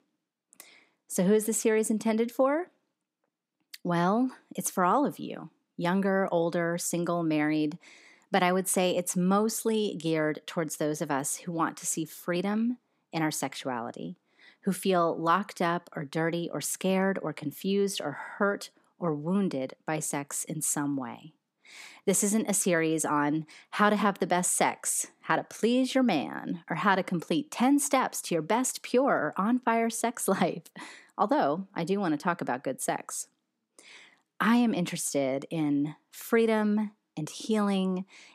So who is this series intended for? Well, it's for all of you, younger, older, single, married, but i would say it's mostly geared towards those of us who want to see freedom in our sexuality who feel locked up or dirty or scared or confused or hurt or wounded by sex in some way this isn't a series on how to have the best sex how to please your man or how to complete 10 steps to your best pure on fire sex life although i do want to talk about good sex i am interested in freedom and healing